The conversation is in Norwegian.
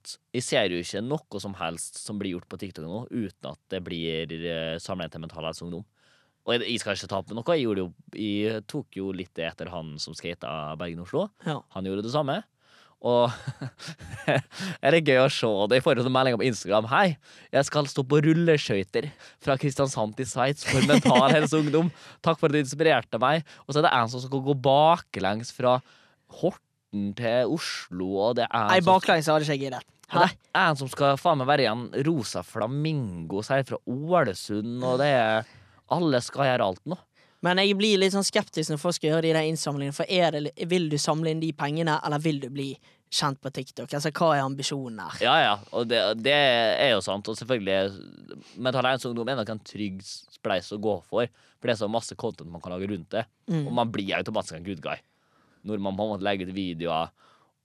jeg ser jo ikke noe som helst som blir gjort på TikTok nå uten at det blir eh, samleie til Mental Helse og jeg skal ikke ta tape noe. Jeg, jo, jeg tok jo litt det etter han som skata Bergen-Oslo. Ja. Han gjorde det samme, og er Det er litt gøy å se det i forhold til når på Instagram. Hei, Jeg skal stå på rulleskøyter fra Kristiansand til Sveits for mental helses ungdom! Takk for at du inspirerte meg. Og så er det en som skal gå baklengs fra Horten til Oslo, og det er Nei, som... baklengs er aldri gøy. Det er en som skal faen meg være en rosa flamingo, seier fra Ålesund, og det er alle skal gjøre alt nå. Men jeg blir litt sånn skeptisk når folk skal gjøre de der innsamlingene, for er det, vil du samle inn de pengene, eller vil du bli kjent på TikTok? Altså hva er ambisjonen her? Ja, ja, og det, det er jo sant, og selvfølgelig Men alene er en sånn, det noe med en trygg spleis å gå for, for det er så masse content man kan lage rundt det. Mm. Og man blir automatisk en good guy når man legger ut videoer.